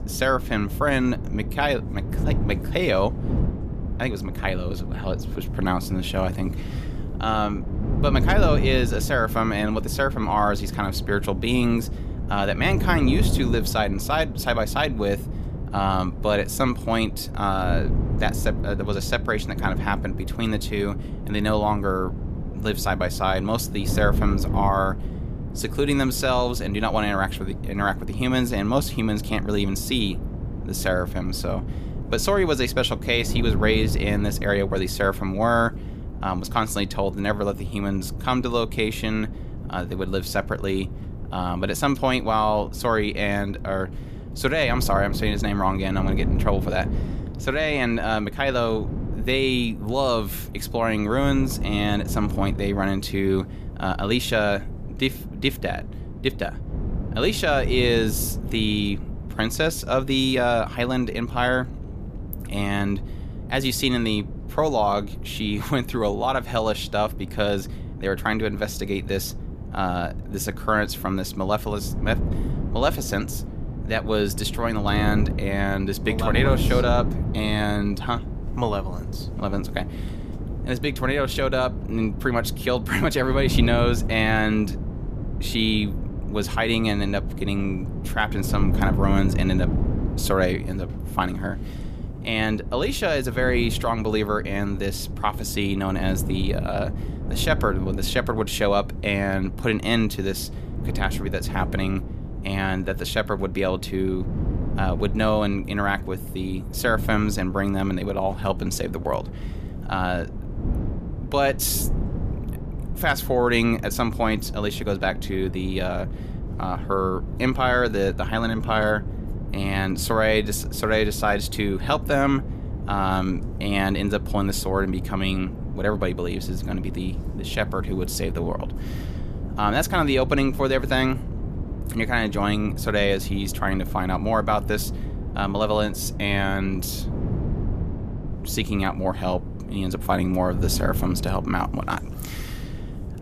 seraphim friend Mikhailo. Mikhail, Mikhail, I think it was Mikhailo is how it was pronounced in the show. I think, um, but Mikhailo is a seraphim, and what the seraphim are is these kind of spiritual beings uh, that mankind used to live side and side, side, by side with. Um, but at some point, uh, that sep- uh, there was a separation that kind of happened between the two, and they no longer live side by side. Most of these seraphims are secluding themselves and do not want to interact with the interact with the humans. And most humans can't really even see the seraphim. So but Sori was a special case. He was raised in this area where the seraphim were, um was constantly told to never let the humans come to location. Uh, they would live separately. Um, but at some point while Sori and or today I'm sorry, I'm saying his name wrong again. I'm gonna get in trouble for that. today and uh Mikhailo they love exploring ruins, and at some point they run into uh, Alicia Dift- Diftad Difta. Alicia is the princess of the uh, Highland Empire, and as you've seen in the prologue, she went through a lot of hellish stuff because they were trying to investigate this uh, this occurrence from this malef- malef- maleficence that was destroying the land. And this big Malevolous. tornado showed up, and huh. Malevolence. Malevolence, okay. And this big tornado showed up and pretty much killed pretty much everybody she knows. And she was hiding and ended up getting trapped in some kind of ruins and ended up, sorry, in up finding her. And Alicia is a very strong believer in this prophecy known as the, uh, the Shepherd. When the Shepherd would show up and put an end to this catastrophe that's happening and that the Shepherd would be able to. Uh, would know and interact with the seraphims and bring them, and they would all help and save the world. Uh, but fast forwarding, at some point, Alicia goes back to the uh, uh, her empire, the, the Highland Empire, and Soraya, de- Soraya decides to help them, um, and ends up pulling the sword and becoming what everybody believes is going to be the the shepherd who would save the world. Um, that's kind of the opening for the everything. And you're kind of enjoying Sode as he's trying to find out more about this um, malevolence and seeking out more help. And he ends up finding more of the seraphims to help him out and whatnot.